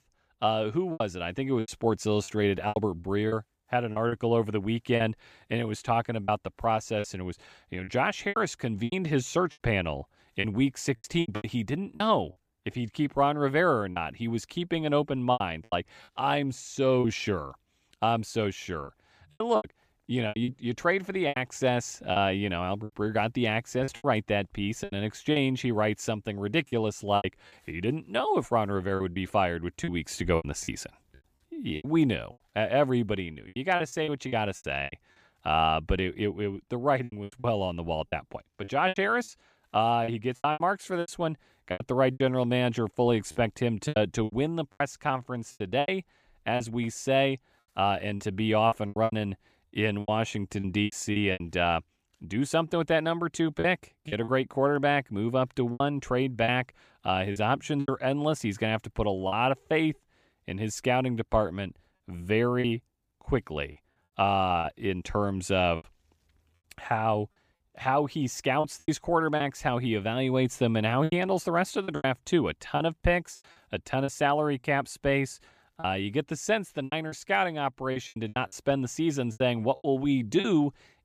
who was it? I think it was Sports Illustrated Albert Breer. Had an article over the weekend, and it was talking about the process. And it was, you know, Josh Harris convened his search panel in week 16, but he didn't know if he'd keep Ron Rivera or not. He was keeping an open mind. Like, I'm so sure, I'm so sure. And look, you know, you, you trade for the access. Uh, you know, Albert Breer got the access to write that piece, and in exchange, he writes something ridiculous like he didn't know if Ron Rivera would be fired with two weeks to go in the season we knew. Everybody knew. You got to say what you got to say, uh, but it, it, it the writing was well on the wall at that point. But Josh Harris, uh, he gets high marks for this one. Got the right general manager. Fully expect him to to win the press conference today, as we say, uh, and to be off and running in Washington D.C. and uh, do something with that number two pick. Get a great quarterback. Move up to one. Trade back. Uh, his options are endless. He's going to have to put a lot of faith in his scouting department very quickly uh, in terms of how, how he scouts these quarterbacks how he evaluates them and how he handles the rest of the draft too a ton of picks a ton of salary cap space uh, you get the sense the niners scouting operation did not spend the season saying what will we do